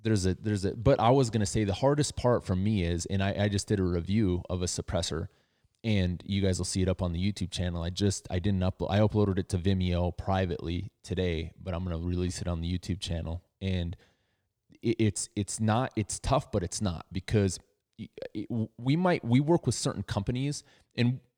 there's a there's a but I was gonna say the hardest part for me is and I, I just did a review of a suppressor and you guys will see it up on the YouTube channel. I just I didn't upload I uploaded it to Vimeo privately today, but I'm gonna release it on the YouTube channel. And it, it's it's not it's tough, but it's not because we might, we work with certain companies and,